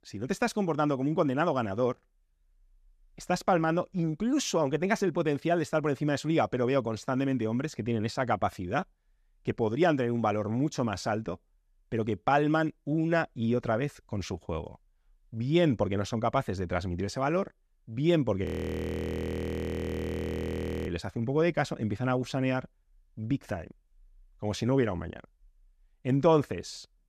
si no te estás comportando como un condenado ganador, estás palmando, incluso aunque tengas el potencial de estar por encima de su liga, pero veo constantemente hombres que tienen esa capacidad. Que podrían tener un valor mucho más alto, pero que palman una y otra vez con su juego. Bien porque no son capaces de transmitir ese valor, bien porque y les hace un poco de caso, empiezan a gusanear big time. Como si no hubiera un mañana. Entonces,